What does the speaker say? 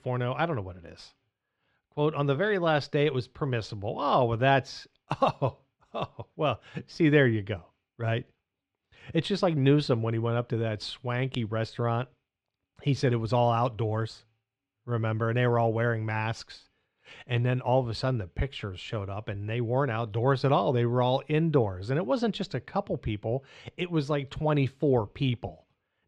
forno. i don't know what it is. quote, on the very last day it was permissible. oh, well, that's, oh. Oh, well, see, there you go, right? It's just like Newsome when he went up to that swanky restaurant. He said it was all outdoors, remember? And they were all wearing masks. And then all of a sudden the pictures showed up and they weren't outdoors at all. They were all indoors. And it wasn't just a couple people, it was like 24 people.